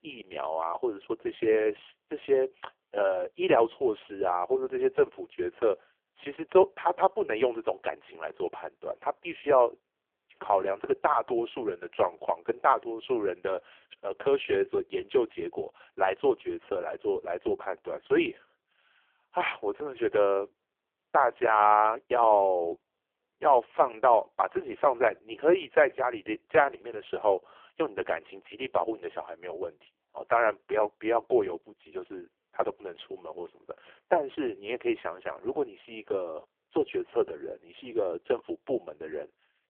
疫苗啊，或者说这些这些呃医疗措施啊，或者这些政府决策，其实都他他不能用这种感情来做判断，他必须要考量这个大多数人的状况跟大多数人的呃科学所研究结果来做决策，来做来做判断。所以。啊，我真的觉得大家要要放到把自己放在你可以在家里的家里面的时候，用你的感情极力保护你的小孩没有问题哦。当然不要不要过犹不及，就是他都不能出门或什么的。但是你也可以想想，如果你是一个做决策的人，你是一个政府部门的人